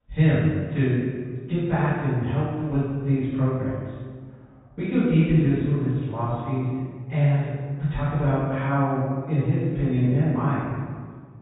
him to give back and help with these programs. We go deep into some of his philosophies and we talk about how, in his opinion and mine,